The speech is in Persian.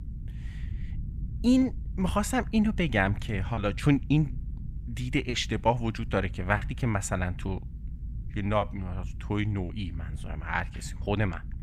این میخواستم اینو بگم که حالا چون این دید اشتباه وجود داره که وقتی که مثلا تو یه نابینا توی نوعی منظورم من، هر کسی خود من